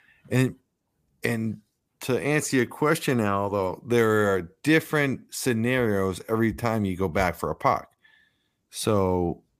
And and to answer your question, Al, though there are different scenarios every time you go back for a puck. So